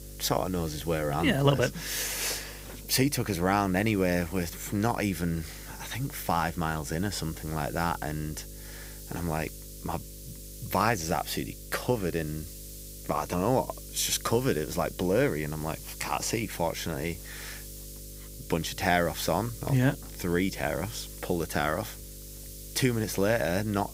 sort of knows his way around, yeah, a little bit. So he took us around anyway with not even. I think five miles in or something like that, and and I'm like my visor's absolutely covered in I don't know what it's just covered. It was like blurry, and I'm like can't see. Fortunately, a bunch of tear offs on yeah. three tear offs. Pull the tear off. Two minutes later, not